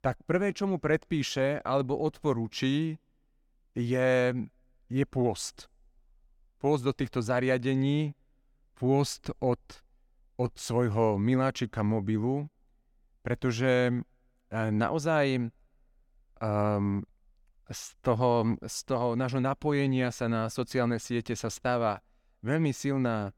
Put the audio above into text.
tak prvé čo mu predpíše alebo odporúči je, je pôst pôst do týchto zariadení pôst od od svojho miláčika mobilu, pretože naozaj Um, z, toho, z toho nášho napojenia sa na sociálne siete sa stáva veľmi silná